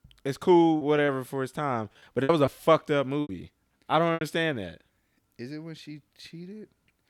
it. It's cool, whatever, for its time. But that was a fucked up movie. I don't understand that. Is it when she cheated?